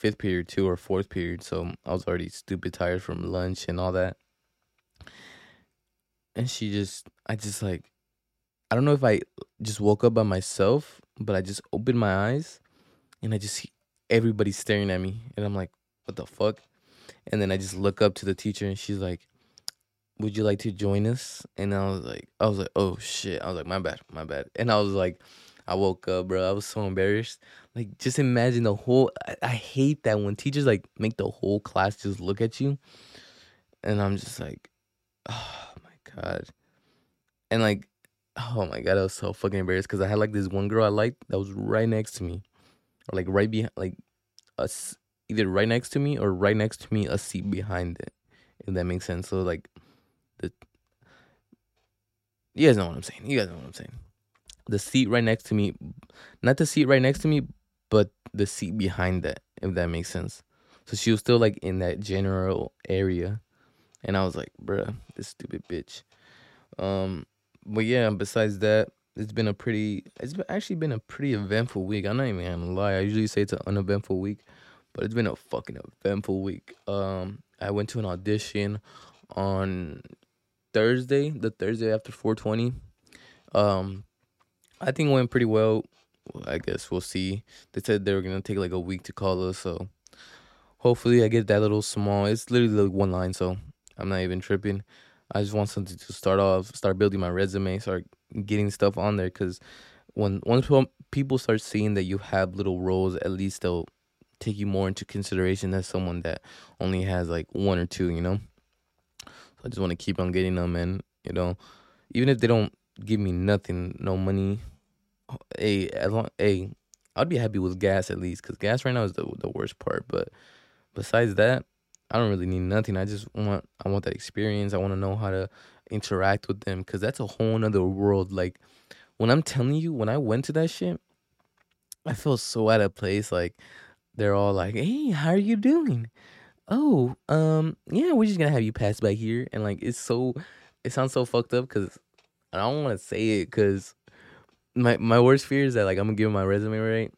period too or fourth period. So I was already stupid tired from lunch and all that. And she just, I just like, I don't know if I just woke up by myself. But I just opened my eyes and I just see everybody staring at me and I'm like, What the fuck? And then I just look up to the teacher and she's like, Would you like to join us? And I was like I was like, Oh shit. I was like, My bad, my bad. And I was like, I woke up, bro. I was so embarrassed. Like, just imagine the whole I, I hate that when teachers like make the whole class just look at you. And I'm just like, Oh my god. And like oh my god i was so fucking embarrassed because i had like this one girl i liked that was right next to me or like right behind like us either right next to me or right next to me a seat behind it if that makes sense so like the you guys know what i'm saying you guys know what i'm saying the seat right next to me not the seat right next to me but the seat behind that if that makes sense so she was still like in that general area and i was like bruh this stupid bitch um but yeah, besides that, it's been a pretty—it's actually been a pretty eventful week. I'm not even gonna lie. I usually say it's an uneventful week, but it's been a fucking eventful week. Um, I went to an audition on Thursday, the Thursday after four twenty. Um, I think it went pretty well. well. I guess we'll see. They said they were gonna take like a week to call us, so hopefully, I get that little small. It's literally like one line, so I'm not even tripping. I just want something to start off, start building my resume, start getting stuff on there. Cause when once people start seeing that you have little roles, at least they'll take you more into consideration than someone that only has like one or two. You know, So I just want to keep on getting them, and you know, even if they don't give me nothing, no money, hey, as long hey, I'd be happy with gas at least, cause gas right now is the the worst part. But besides that. I don't really need nothing. I just want I want that experience. I want to know how to interact with them because that's a whole other world. Like when I'm telling you, when I went to that shit, I felt so out of place. Like they're all like, "Hey, how are you doing?" Oh, um, yeah, we're just gonna have you pass by here, and like it's so it sounds so fucked up. Cause I don't want to say it. Cause my my worst fear is that like I'm gonna give them my resume right.